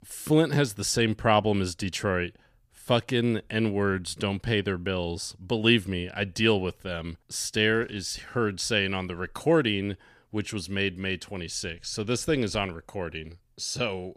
flint has the same problem as detroit fucking n words don't pay their bills believe me i deal with them stare is heard saying on the recording which was made may twenty sixth. so this thing is on recording so